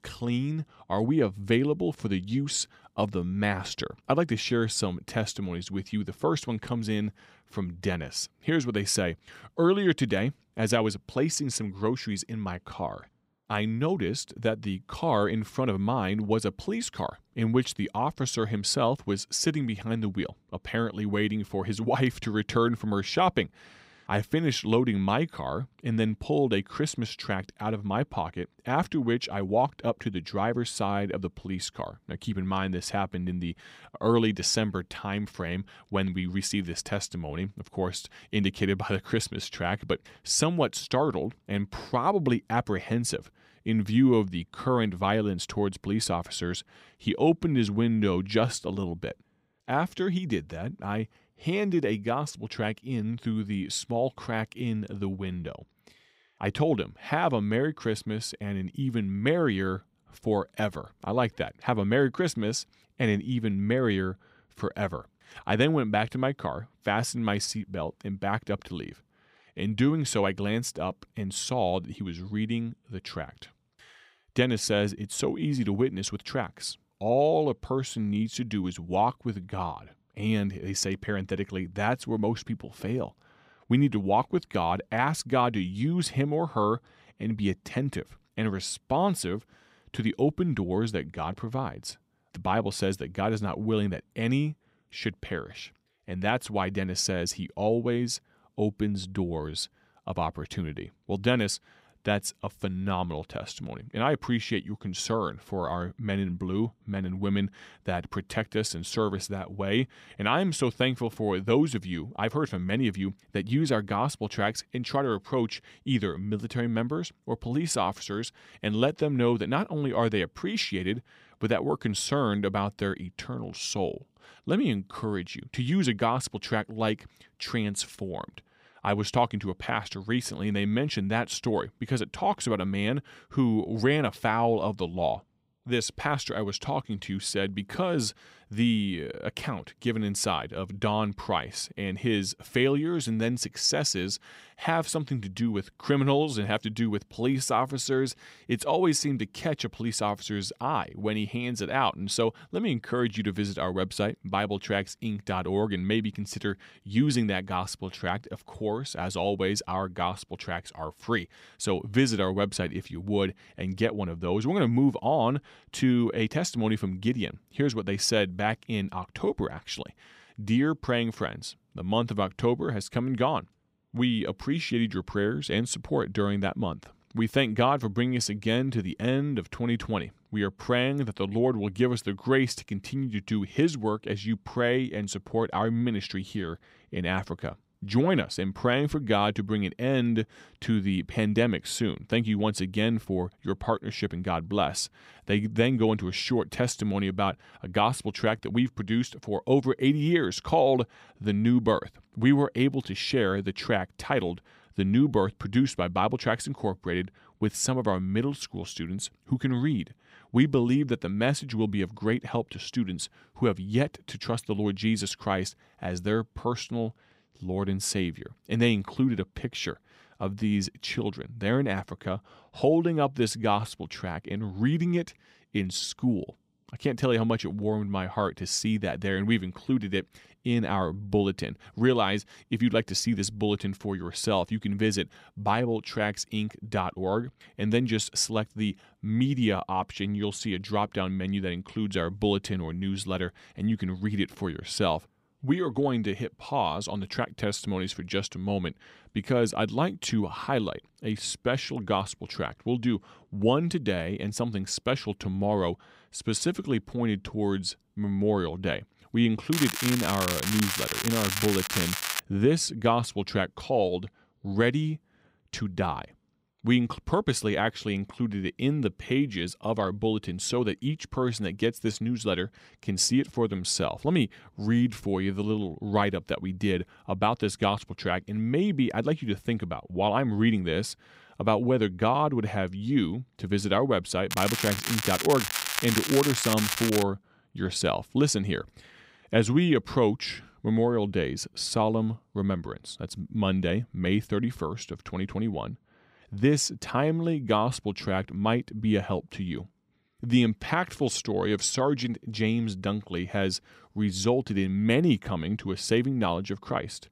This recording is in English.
clean? Are we available for the use of the master? I'd like to share some testimonies with you. The first one comes in from Dennis. Here's what they say Earlier today, as I was placing some groceries in my car, I noticed that the car in front of mine was a police car, in which the officer himself was sitting behind the wheel, apparently waiting for his wife to return from her shopping. I finished loading my car and then pulled a Christmas tract out of my pocket. After which, I walked up to the driver's side of the police car. Now, keep in mind, this happened in the early December time frame when we received this testimony, of course, indicated by the Christmas tract. But somewhat startled and probably apprehensive in view of the current violence towards police officers, he opened his window just a little bit. After he did that, I Handed a gospel track in through the small crack in the window. I told him, Have a Merry Christmas and an even merrier forever. I like that. Have a Merry Christmas and an even merrier forever. I then went back to my car, fastened my seatbelt, and backed up to leave. In doing so, I glanced up and saw that he was reading the tract. Dennis says, It's so easy to witness with tracts. All a person needs to do is walk with God. And they say parenthetically, that's where most people fail. We need to walk with God, ask God to use him or her, and be attentive and responsive to the open doors that God provides. The Bible says that God is not willing that any should perish. And that's why Dennis says he always opens doors of opportunity. Well, Dennis, that's a phenomenal testimony. And I appreciate your concern for our men in blue, men and women that protect us and serve us that way. And I'm so thankful for those of you, I've heard from many of you, that use our gospel tracts and try to approach either military members or police officers and let them know that not only are they appreciated, but that we're concerned about their eternal soul. Let me encourage you to use a gospel tract like Transformed. I was talking to a pastor recently, and they mentioned that story because it talks about a man who ran afoul of the law. This pastor I was talking to said, because the account given inside of Don Price and his failures and then successes have something to do with criminals and have to do with police officers, it's always seemed to catch a police officer's eye when he hands it out. And so, let me encourage you to visit our website, BibleTracksInc.org, and maybe consider using that gospel tract. Of course, as always, our gospel tracts are free. So, visit our website if you would and get one of those. We're going to move on. To a testimony from Gideon. Here's what they said back in October, actually. Dear praying friends, the month of October has come and gone. We appreciated your prayers and support during that month. We thank God for bringing us again to the end of 2020. We are praying that the Lord will give us the grace to continue to do His work as you pray and support our ministry here in Africa. Join us in praying for God to bring an end to the pandemic soon. Thank you once again for your partnership, and God bless. They then go into a short testimony about a gospel track that we've produced for over 80 years, called "The New Birth." We were able to share the track titled "The New Birth," produced by Bible Tracks Incorporated, with some of our middle school students who can read. We believe that the message will be of great help to students who have yet to trust the Lord Jesus Christ as their personal. Lord and Savior. And they included a picture of these children there in Africa holding up this gospel track and reading it in school. I can't tell you how much it warmed my heart to see that there, and we've included it in our bulletin. Realize if you'd like to see this bulletin for yourself, you can visit BibleTracksInc.org and then just select the media option. You'll see a drop down menu that includes our bulletin or newsletter, and you can read it for yourself. We are going to hit pause on the tract testimonies for just a moment because I'd like to highlight a special gospel tract. We'll do one today and something special tomorrow, specifically pointed towards Memorial Day. We included in our newsletter, in our bulletin, this gospel tract called Ready to Die we inc- purposely actually included it in the pages of our bulletin so that each person that gets this newsletter can see it for themselves. let me read for you the little write-up that we did about this gospel track and maybe i'd like you to think about while i'm reading this about whether god would have you to visit our website bibletracksinc.org and to order some for yourself. listen here. as we approach memorial day's solemn remembrance, that's monday, may 31st of 2021, this timely gospel tract might be a help to you. The impactful story of Sergeant James Dunkley has resulted in many coming to a saving knowledge of Christ.